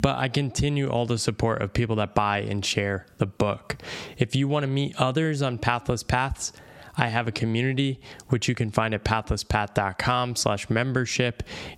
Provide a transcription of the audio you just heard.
But I continue all the support of people that buy and share the book. If you want to meet others on pathless paths, I have a community which you can find at pathlesspath.com/membership